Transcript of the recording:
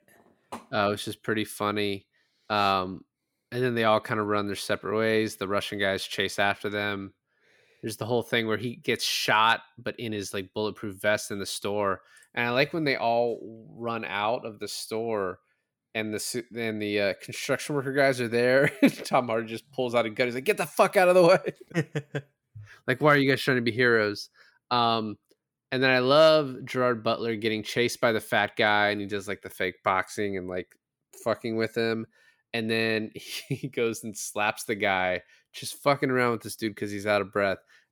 Uh, which is pretty funny. Um, and then they all kind of run their separate ways. The Russian guys chase after them. There's the whole thing where he gets shot, but in his like bulletproof vest in the store. And I like when they all run out of the store, and the then the uh, construction worker guys are there. Tom Hardy just pulls out a gun. He's like, "Get the fuck out of the way." Like, why are you guys trying to be heroes? Um, and then I love Gerard Butler getting chased by the fat guy and he does like the fake boxing and like fucking with him and then he goes and slaps the guy, just fucking around with this dude because he's out of breath,